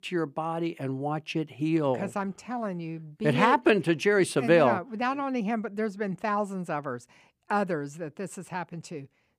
to your body and watch it heal. Because I'm telling you, be it, it happened to Jerry Seville. And, you know, not only him, but there's been thousands of hers, others that this has happened to.